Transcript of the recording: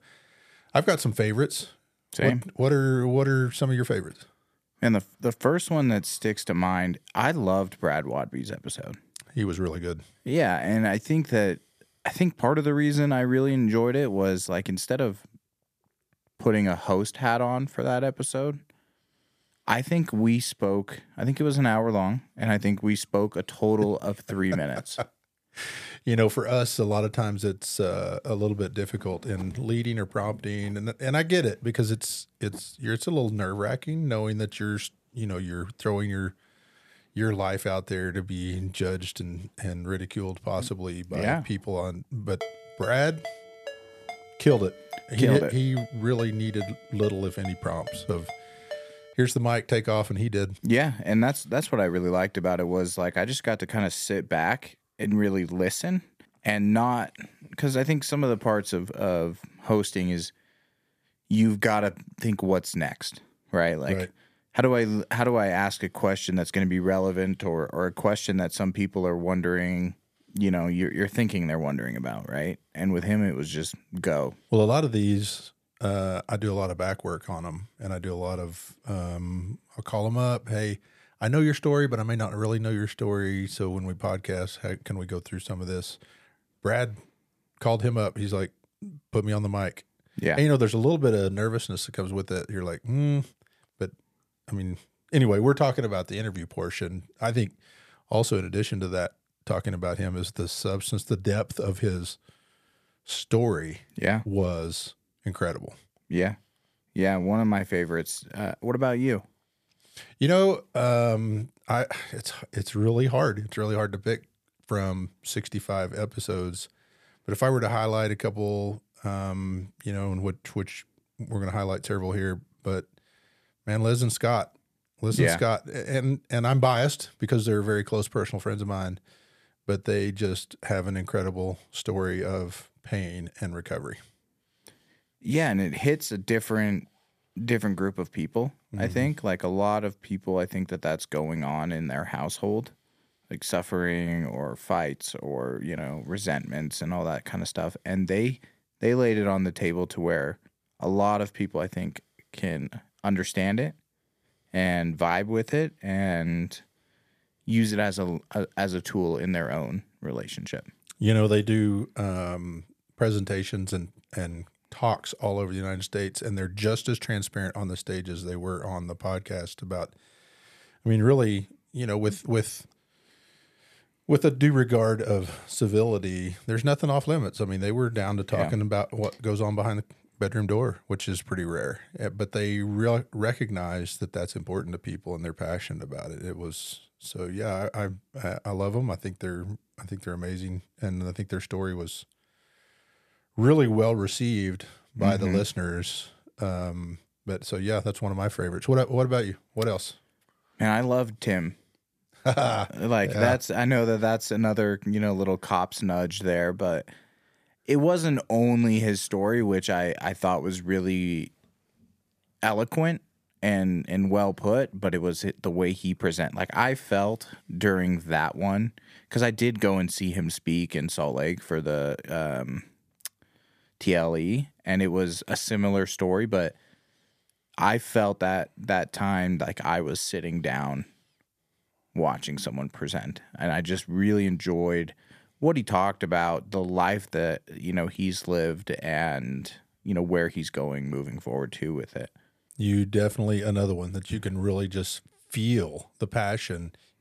I've got some favorites Same. What, what are what are some of your favorites and the, the first one that sticks to mind I loved Brad Wadby's episode he was really good yeah and I think that I think part of the reason I really enjoyed it was like instead of putting a host hat on for that episode I think we spoke I think it was an hour long and I think we spoke a total of three minutes. you know for us a lot of times it's uh, a little bit difficult in leading or prompting and and I get it because it's it's you're it's a little nerve-wracking knowing that you're you know you're throwing your your life out there to be judged and and ridiculed possibly by yeah. people on but Brad killed, it. He, killed did, it he really needed little if any prompts of here's the mic take off and he did yeah and that's that's what I really liked about it was like I just got to kind of sit back and really listen and not because i think some of the parts of, of hosting is you've got to think what's next right like right. how do i how do i ask a question that's going to be relevant or, or a question that some people are wondering you know you're, you're thinking they're wondering about right and with him it was just go well a lot of these uh, i do a lot of back work on them and i do a lot of um, i call them up hey I know your story, but I may not really know your story. So when we podcast, how can we go through some of this? Brad called him up. He's like, put me on the mic. Yeah. And, you know, there's a little bit of nervousness that comes with it. You're like, hmm. But I mean, anyway, we're talking about the interview portion. I think also in addition to that, talking about him is the substance, the depth of his story yeah. was incredible. Yeah. Yeah. One of my favorites. Uh, what about you? You know, um, I it's it's really hard. It's really hard to pick from sixty five episodes, but if I were to highlight a couple, um, you know, and which which we're going to highlight several here, but man, Liz and Scott, Liz and yeah. Scott, and, and I'm biased because they're very close personal friends of mine, but they just have an incredible story of pain and recovery. Yeah, and it hits a different different group of people mm-hmm. i think like a lot of people i think that that's going on in their household like suffering or fights or you know resentments and all that kind of stuff and they they laid it on the table to where a lot of people i think can understand it and vibe with it and use it as a, a as a tool in their own relationship you know they do um presentations and and talks all over the united states and they're just as transparent on the stage as they were on the podcast about i mean really you know with with with a due regard of civility there's nothing off limits i mean they were down to talking yeah. about what goes on behind the bedroom door which is pretty rare but they really recognize that that's important to people and they're passionate about it it was so yeah i i, I love them i think they're i think they're amazing and i think their story was really well received by mm-hmm. the listeners um but so yeah that's one of my favorites what what about you what else and i loved tim like yeah. that's i know that that's another you know little cops nudge there but it wasn't only his story which i i thought was really eloquent and and well put but it was the way he present like i felt during that one cuz i did go and see him speak in salt lake for the um TLE, and it was a similar story, but I felt that that time like I was sitting down watching someone present, and I just really enjoyed what he talked about the life that you know he's lived and you know where he's going moving forward too with it. You definitely another one that you can really just feel the passion,